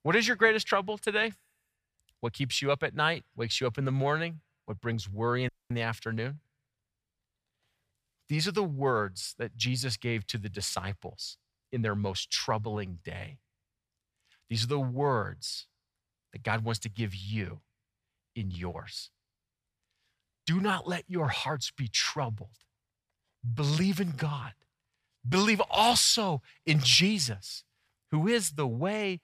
What is your greatest trouble today? What keeps you up at night, wakes you up in the morning, what brings worry in the afternoon? These are the words that Jesus gave to the disciples in their most troubling day. These are the words that God wants to give you in yours. Do not let your hearts be troubled. Believe in God. Believe also in Jesus, who is the way,